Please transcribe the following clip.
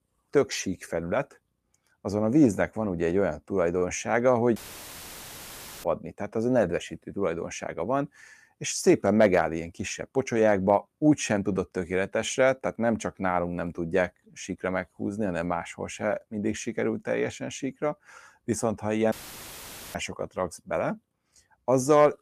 tök sík felület, azon a víznek van ugye egy olyan tulajdonsága, hogy, megtapadni, tehát az a nedvesítő tulajdonsága van, és szépen megáll ilyen kisebb pocsolyákba, úgy sem tudott tökéletesre, tehát nem csak nálunk nem tudják síkra meghúzni, hanem máshol se mindig sikerült teljesen síkra, viszont ha ilyen bemarásokat raksz bele, azzal